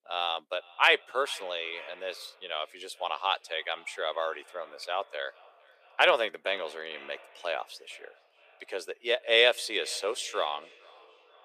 um, but I personally, and this, you know, if you just want a hot take, I'm sure I've already thrown this out there. I don't think the Bengals are going to make the playoffs this year because the AFC is so strong.